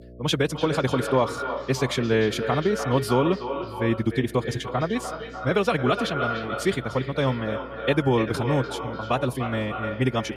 אומרת שבעצם כל אחד יכול לפתוח עסק של, של קנאביס, מאוד זול וידידותי לפתוח עסק של קנאביס. מעבר לזה הרגולציה שם גם היא, היא פסיכית, אתה יכול לקנות היום אדיבול uh, בחנות עם 4000 מיליגרם uh, uh, של